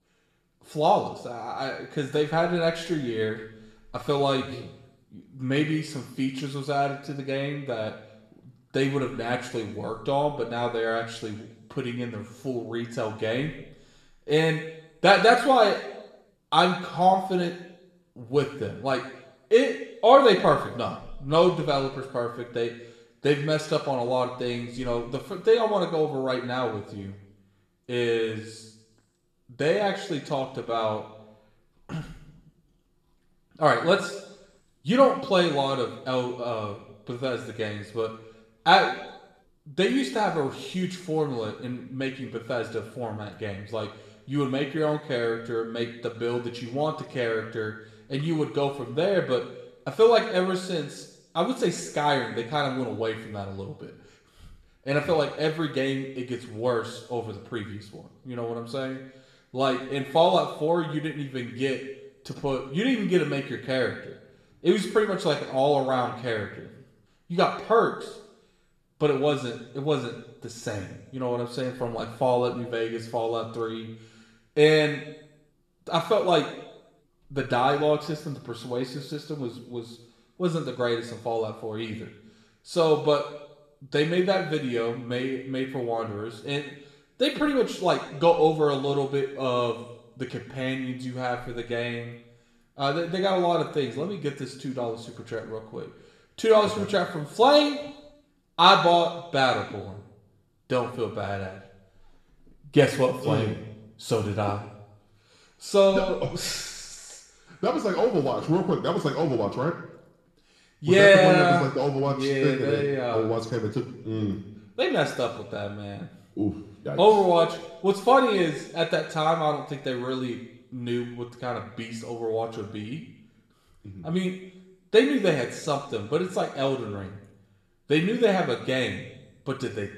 flawless. I because they've had an extra year. I feel like mm-hmm. maybe some features was added to the game that they would have naturally worked on, but now they're actually putting in the full retail game, and that that's why I'm confident with them. Like it are they perfect? No, no developers perfect. They they've messed up on a lot of things you know the f- thing I want to go over right now with you is they actually talked about all right let's you don't play a lot of L, uh Bethesda games but I, they used to have a huge formula in making Bethesda format games like you would make your own character make the build that you want the character and you would go from there but i feel like ever since I would say Skyrim. They kind of went away from that a little bit. And I felt like every game it gets worse over the previous one. You know what I'm saying? Like in Fallout 4, you didn't even get to put you didn't even get to make your character. It was pretty much like an all-around character. You got perks, but it wasn't it wasn't the same. You know what I'm saying from like Fallout New Vegas, Fallout 3, and I felt like the dialogue system, the persuasive system was was wasn't the greatest in Fallout 4 either so but they made that video made made for Wanderers and they pretty much like go over a little bit of the companions you have for the game uh they, they got a lot of things let me get this two dollar super chat real quick two dollar okay. super chat from flame I bought Battleborn don't feel bad at it guess what flame mm. so did I so no. oh. that was like overwatch real quick that was like overwatch right was yeah. That the one that was like Overwatch yeah, yeah, uh, Overwatch came and took. Mm. They messed up with that, man. Oof, Overwatch. What's funny is, at that time, I don't think they really knew what the kind of beast Overwatch would be. Mm-hmm. I mean, they knew they had something, but it's like Elden Ring. They knew they have a game, but did they